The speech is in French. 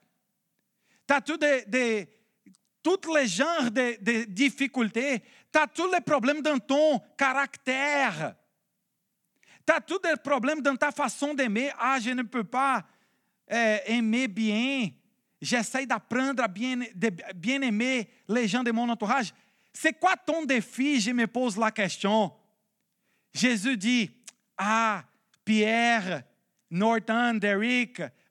Tá tudo de tudo le de de difficulté, tá tudo é problema ton caractère. Tá tudo é problema ta façon de me, ah je ne peux pas, euh, aimer bien. J'essaie d'apprendre à bien, bien aimé, les gens de mon entourage. C'est quoi ton défi? Je me pose la question. Jésus dit Ah, Pierre, Norton, Derrick,